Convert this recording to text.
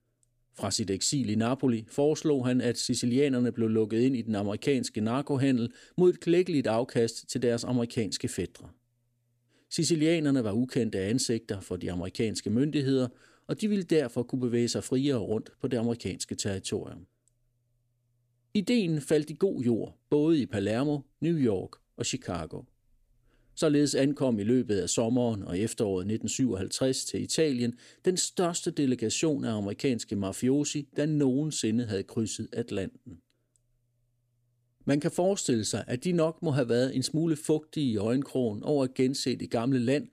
Fra sit eksil i Napoli foreslog han, at sicilianerne blev lukket ind i den amerikanske narkohandel mod et klækkeligt afkast til deres amerikanske fædre. Sicilianerne var ukendte ansigter for de amerikanske myndigheder, og de ville derfor kunne bevæge sig friere rundt på det amerikanske territorium. Ideen faldt i god jord, både i Palermo, New York og Chicago. Således ankom i løbet af sommeren og efteråret 1957 til Italien den største delegation af amerikanske mafiosi, der nogensinde havde krydset Atlanten. Man kan forestille sig, at de nok må have været en smule fugtige i øjenkrogen over at gense det gamle land,